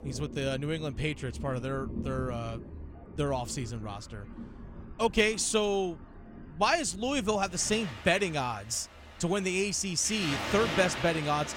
He's with the New England Patriots, part of their their uh, their off-season roster. Okay, so why is Louisville have the same betting odds to win the ACC? Third best betting odds